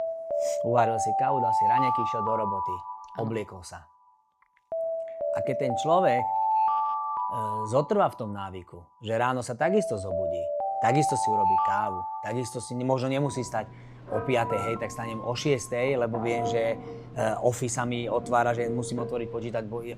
uvaril si kávu, dal si išiel do roboty, obliekol sa. A keď ten človek e, zotrvá v tom návyku, že ráno sa takisto zobudí, takisto si urobí kávu, takisto si možno nemusí stať o 5, hej, tak stanem o 6, lebo viem, že e, sa mi otvára, že musím otvoriť počítač o